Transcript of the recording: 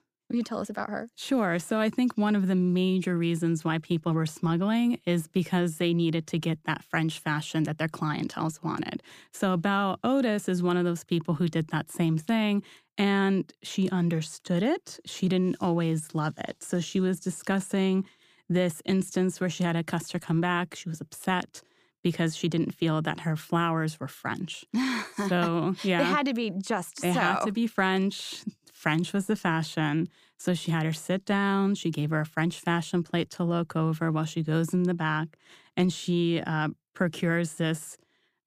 Will you tell us about her? Sure. So I think one of the major reasons why people were smuggling is because they needed to get that French fashion that their clientele wanted. So Belle Otis is one of those people who did that same thing and she understood it she didn't always love it so she was discussing this instance where she had a customer come back she was upset because she didn't feel that her flowers were french so yeah it had to be just it so. had to be french french was the fashion so she had her sit down she gave her a french fashion plate to look over while she goes in the back and she uh, procures this